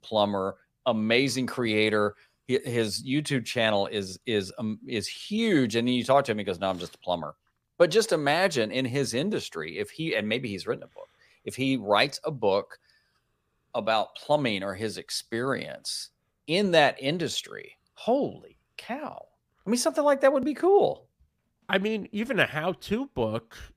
plumber, amazing creator. His YouTube channel is is um, is huge, and then you talk to him. He goes, "No, I'm just a plumber." But just imagine in his industry, if he and maybe he's written a book. If he writes a book about plumbing or his experience in that industry, holy cow! I mean, something like that would be cool. I mean, even a how-to book